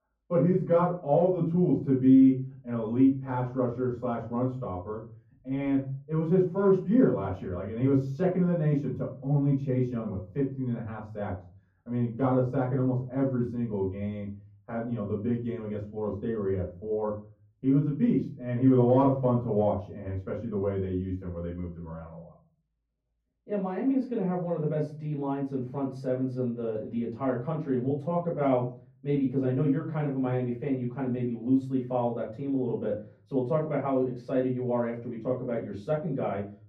but he's got all the tools to be an elite pass rusher slash run stopper and it was his first year last year Like, and he was second in the nation to only chase young with 15 and a half sacks i mean he got a sack in almost every single game had you know the big game against florida state where he had four he was a beast and he was a lot of fun to watch and especially the way they used him where they moved him around a lot yeah miami is going to have one of the best d lines and front sevens in the in the entire country and we'll talk about maybe cuz i know you're kind of a miami fan you kind of maybe loosely follow that team a little bit so we'll talk about how excited you are after we talk about your second guy